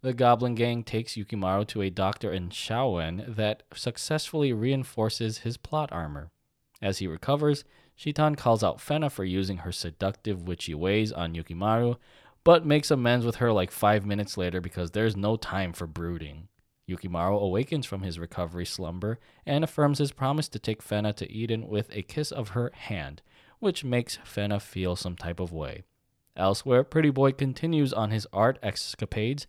the goblin gang takes yukimaru to a doctor in shouen that successfully reinforces his plot armor as he recovers shitan calls out fena for using her seductive witchy ways on yukimaru but makes amends with her like five minutes later because there's no time for brooding yukimaru awakens from his recovery slumber and affirms his promise to take fena to eden with a kiss of her hand which makes fena feel some type of way elsewhere pretty boy continues on his art escapades